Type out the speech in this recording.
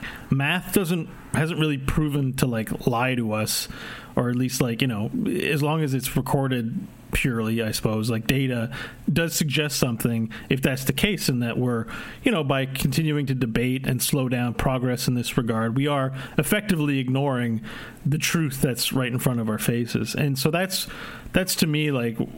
math doesn't hasn't really proven to like lie to us, or at least like you know as long as it's recorded. Purely, I suppose, like data does suggest something. If that's the case, and that we're, you know, by continuing to debate and slow down progress in this regard, we are effectively ignoring the truth that's right in front of our faces. And so that's that's to me like,